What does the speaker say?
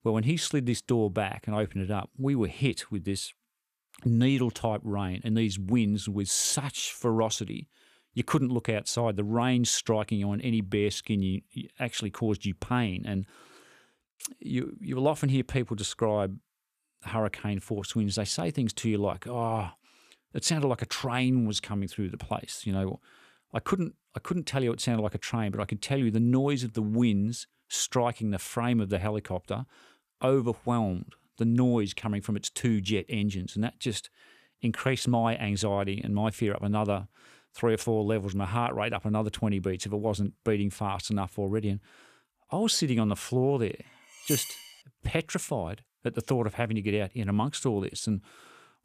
Well, when he slid this door back and opened it up, we were hit with this needle type rain and these winds with such ferocity, you couldn't look outside. The rain striking on any bare skin actually caused you pain. And you you will often hear people describe hurricane force winds, they say things to you like, oh, it sounded like a train was coming through the place. You know, I couldn't I couldn't tell you it sounded like a train, but I can tell you the noise of the winds striking the frame of the helicopter overwhelmed the noise coming from its two jet engines. And that just increased my anxiety and my fear up another three or four levels, my heart rate up another 20 beats if it wasn't beating fast enough already. And I was sitting on the floor there, just petrified at the thought of having to get out in amongst all this and